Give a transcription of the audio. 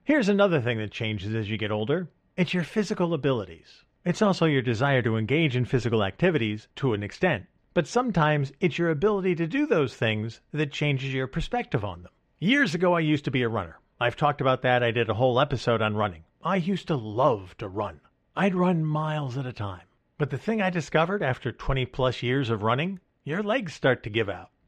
Here's another thing that changes as you get older it's your physical abilities, it's also your desire to engage in physical activities to an extent. But sometimes it's your ability to do those things that changes your perspective on them. Years ago, I used to be a runner. I've talked about that. I did a whole episode on running. I used to love to run. I'd run miles at a time. But the thing I discovered after 20 plus years of running your legs start to give out.